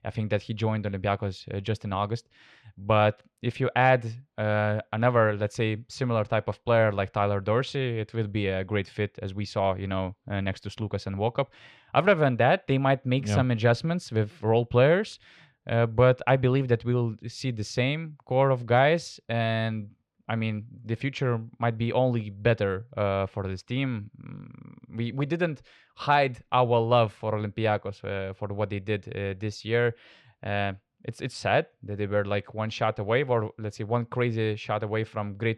I think that he joined Olympiacos uh, just in August but if you add uh, another, let's say, similar type of player like Tyler Dorsey, it will be a great fit, as we saw, you know, uh, next to Slukas and Wokop. Other than that, they might make yeah. some adjustments with role players, uh, but I believe that we'll see the same core of guys. And I mean, the future might be only better uh, for this team. We we didn't hide our love for Olympiacos uh, for what they did uh, this year. Uh, it's, it's sad that they were like one shot away, or let's say one crazy shot away from great